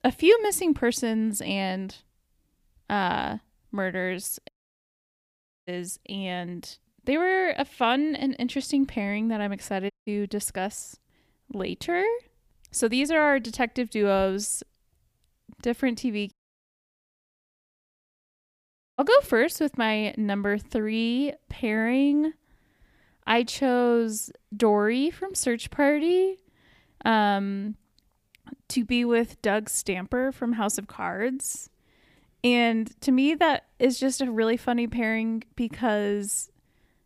a few missing persons and uh, murders cases. And they were a fun and interesting pairing that I'm excited to discuss later. So these are our detective duos, different TV character I'll go first with my number three pairing. I chose Dory from Search Party um, to be with Doug Stamper from House of Cards. And to me, that is just a really funny pairing because